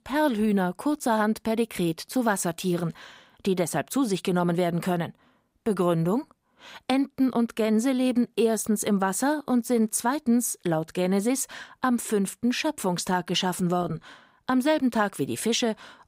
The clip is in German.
Perlhühner kurzerhand per Dekret zu Wassertieren, die deshalb zu sich genommen werden können. Begründung? Enten und Gänse leben erstens im Wasser und sind zweitens, laut Genesis, am fünften Schöpfungstag geschaffen worden. Am selben Tag wie die Fische